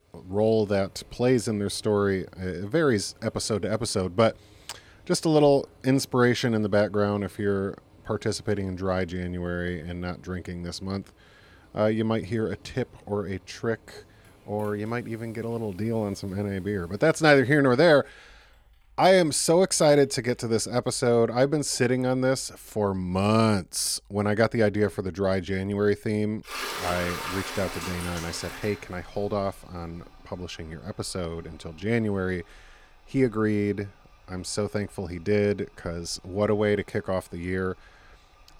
role that plays in their story it varies episode to episode. But just a little inspiration in the background if you're participating in dry January and not drinking this month, uh, you might hear a tip or a trick, or you might even get a little deal on some NA beer. But that's neither here nor there. I am so excited to get to this episode. I've been sitting on this for months when I got the idea for the dry January theme i reached out to dana and i said hey can i hold off on publishing your episode until january he agreed i'm so thankful he did because what a way to kick off the year